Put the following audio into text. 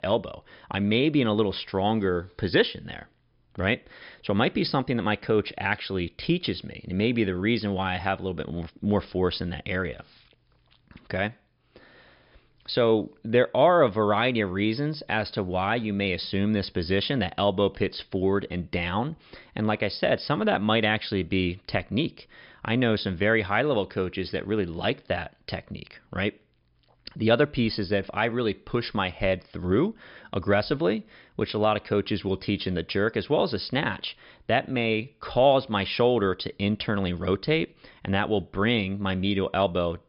elbow. I may be in a little stronger position there, right? So it might be something that my coach actually teaches me, and it may be the reason why I have a little bit more force in that area. Okay. So there are a variety of reasons as to why you may assume this position that elbow pits forward and down. And like I said, some of that might actually be technique. I know some very high level coaches that really like that technique, right? The other piece is that if I really push my head through aggressively, which a lot of coaches will teach in the jerk as well as a snatch, that may cause my shoulder to internally rotate and that will bring my medial elbow